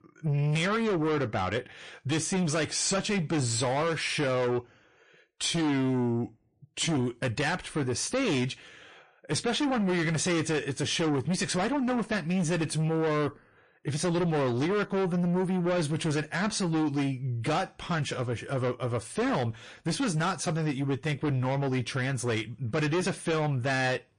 nary a word about it. This seems like such a bizarre show to to adapt for the stage especially one where you're going to say it's a it's a show with music so I don't know if that means that it's more if it's a little more lyrical than the movie was which was an absolutely gut punch of a of a of a film this was not something that you would think would normally translate but it is a film that